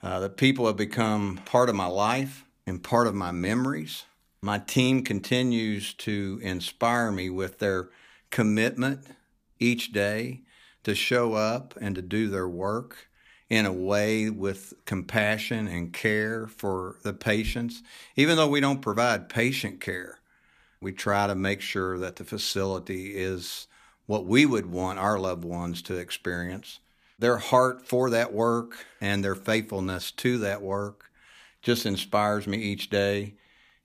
Uh, the people have become part of my life and part of my memories. My team continues to inspire me with their commitment each day. To show up and to do their work in a way with compassion and care for the patients. Even though we don't provide patient care, we try to make sure that the facility is what we would want our loved ones to experience. Their heart for that work and their faithfulness to that work just inspires me each day